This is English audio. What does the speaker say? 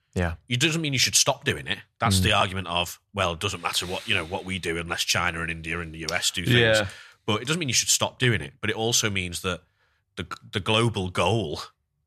Yeah. You doesn't mean you should stop doing it. That's mm. the argument of well it doesn't matter what you know what we do unless China and India and the US do things. Yeah. But it doesn't mean you should stop doing it. But it also means that the the global goal